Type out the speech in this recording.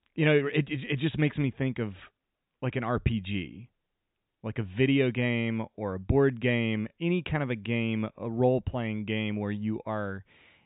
you know, it it, it just makes me think of like an RPG, like a video game or a board game, any kind of a game, a role-playing game where you are.